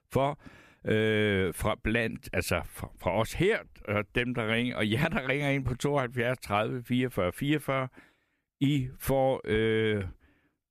for. Øh, fra blandt, altså fra, fra os her, og dem, der ringer, og jer, ja, der ringer ind på 72 30 44 44, I får